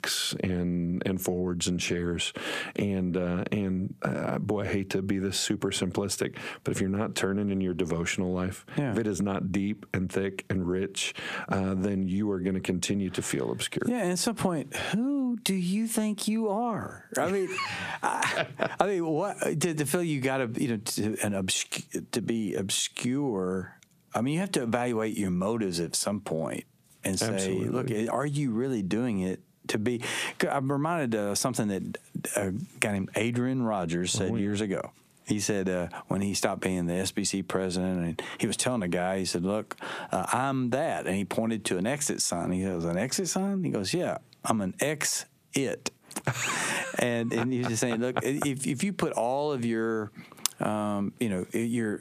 and and forwards and shares. And uh, and uh, boy, I hate to be this super simplistic, but if you're not turning in your devotional life, yeah. if it is not deep and thick and rich, uh, then you are going to continue to feel obscure. Yeah. And at some point, who do you think you are? I mean. I, I mean, what to, to feel? You got to you know, to, an obscu, to be obscure. I mean, you have to evaluate your motives at some point and Absolutely. say, "Look, are you really doing it to be?" Cause I'm reminded of something that a guy named Adrian Rogers said oh, yeah. years ago. He said uh, when he stopped being the SBC president, and he was telling a guy, he said, "Look, uh, I'm that," and he pointed to an exit sign. He says, "An exit sign?" He goes, "Yeah, I'm an exit." and, and he was just saying look if if you put all of your um, you know your